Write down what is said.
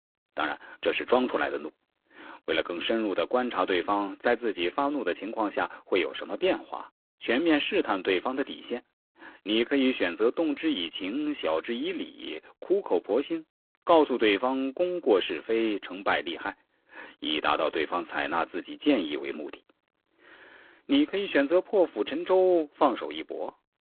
，当然这是装出来的怒。为了更深入的观察对方，在自己发怒的情况下会有什么变化，全面试探对方的底线。你可以选择动之以情，晓之以理，苦口婆心，告诉对方功过是非、成败利害，以达到对方采纳自己建议为目的。你可以选择破釜沉舟，放手一搏